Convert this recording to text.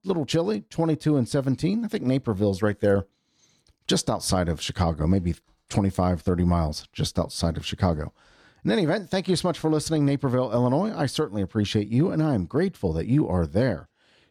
Little chilly, 22 and 17. I think Naperville's right there. Just outside of Chicago, maybe 25-30 miles just outside of Chicago. In any event, thank you so much for listening Naperville, Illinois. I certainly appreciate you and I'm grateful that you are there.